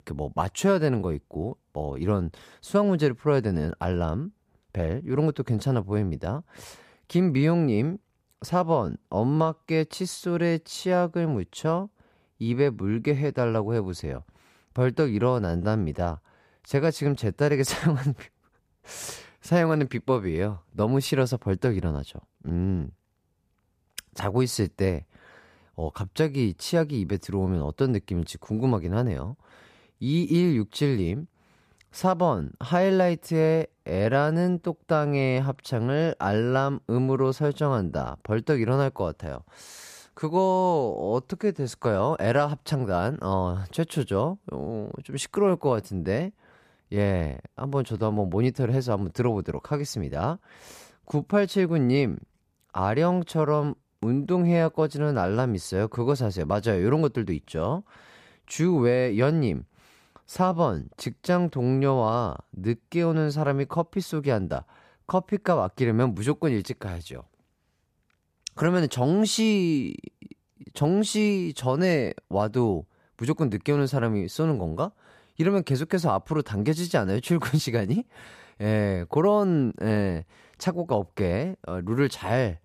뭐, 맞춰야 되는 거 있고, 뭐, 이런 수학문제를 풀어야 되는 알람, 벨, 이런 것도 괜찮아 보입니다. 김미용님, 4번, 엄마께 칫솔에 치약을 묻혀 입에 물게 해달라고 해보세요. 벌떡 일어난답니다. 제가 지금 제 딸에게 사용하는, 비법, 사용하는 비법이에요. 너무 싫어서 벌떡 일어나죠. 음. 자고 있을 때, 어, 갑자기 치약이 입에 들어오면 어떤 느낌인지 궁금하긴 하네요. 2167님, 4번, 하이라이트에 에라는 똑당의 합창을 알람음으로 설정한다. 벌떡 일어날 것 같아요. 그거, 어떻게 됐을까요? 에라 합창단. 어, 최초죠. 어, 좀 시끄러울 것 같은데. 예. 한번 저도 한번 모니터를 해서 한번 들어보도록 하겠습니다. 9879님, 아령처럼 운동해야 꺼지는 알람 있어요? 그거 사세요. 맞아요. 이런 것들도 있죠. 주외연님, 4번, 직장 동료와 늦게 오는 사람이 커피 쏘기 한다. 커피 값 아끼려면 무조건 일찍 가야죠. 그러면 정시, 정시 전에 와도 무조건 늦게 오는 사람이 쏘는 건가? 이러면 계속해서 앞으로 당겨지지 않아요? 출근 시간이? 예, 그런, 예, 착오가 없게, 어, 룰을 잘,